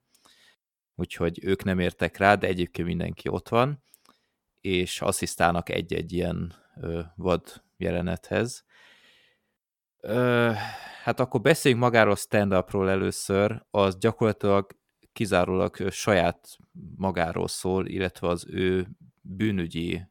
Úgyhogy ők nem értek rá, de egyébként mindenki ott van és asszisztálnak egy-egy ilyen ö, vad jelenethez. Ö, hát akkor beszéljünk magáról a stand-upról először. Az gyakorlatilag kizárólag ö, saját magáról szól, illetve az ő bűnügyi